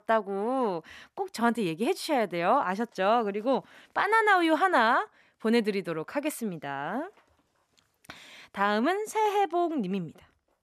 꼭 저한테 얘기해 주셔야 돼요 아셨죠 그리고 바나나우유 하나 보내드리도록 하겠습니다. 다음은 새해봉님입니다.